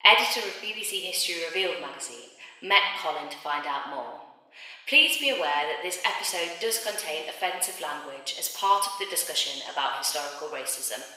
editor of BBC History Revealed magazine, met Colin to find out more. Please be aware that this episode does contain offensive language as part of the discussion about historical racism.